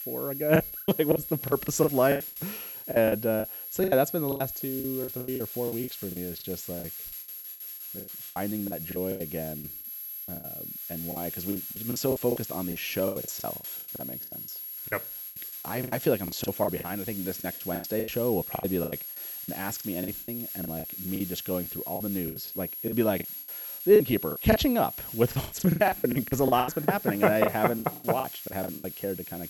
for again like what's the purpose of life and uh so yeah that's been the last two or three or four weeks for me is just like like finding that joy again um uh, and why because we, we've been so focused on the show itself if that makes sense yep like I, I feel like I'm so far behind. I think this next Wednesday show will probably be like an Ask Me Anything, and like me just going through all the news. Like it'll be like the innkeeper catching up with what's been happening because a lot has been happening and I haven't watched. I haven't like cared to kind of